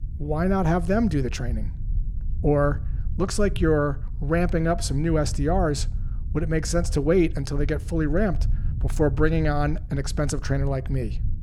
Why not have them do the training? Or looks like you're ramping up some new SDRs. Would it make sense to wait until they get fully ramped before bringing on an expensive trainer like me?